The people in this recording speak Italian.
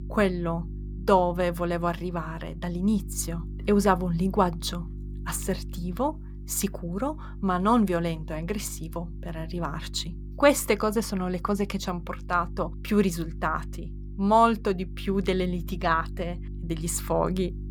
quello dove volevo arrivare dall'inizio e usavo un linguaggio assertivo, sicuro, ma non violento e aggressivo per arrivarci. Queste cose sono le cose che ci hanno portato più risultati, molto di più delle litigate e degli sfoghi.